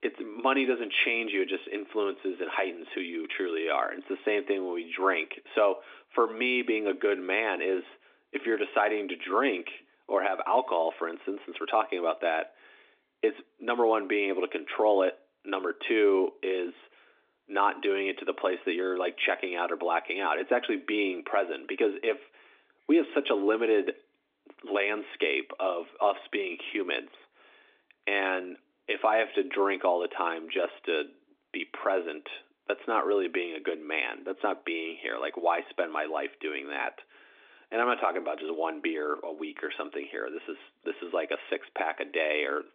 it's money doesn't change you, it just influences and heightens who you truly are. It's the same thing when we drink. So for me, being a good man is if you're deciding to drink or have alcohol, for instance, since we're talking about that, it's number one being able to control it. Number two is not doing it to the place that you're like checking out or blacking out. It's actually being present because if we have such a limited landscape of us being humans and if I have to drink all the time just to be present, that's not really being a good man. That's not being here. Like why spend my life doing that? And I'm not talking about just one beer a week or something here. This is this is like a six-pack a day or